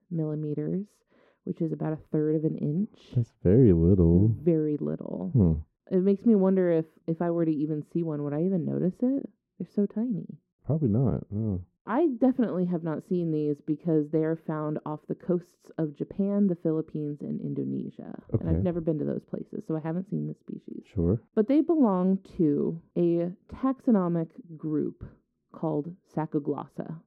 millimeters, which is about a third of an inch. That's very little. They're very little. Hmm. It makes me wonder if, if I were to even see one, would I even notice it? They're so tiny. Probably not. No. I definitely have not seen these because they are found off the coasts of Japan, the Philippines and Indonesia, okay. and I've never been to those places, so I haven't seen this species. Sure. But they belong to a taxonomic group called Sacoglossa,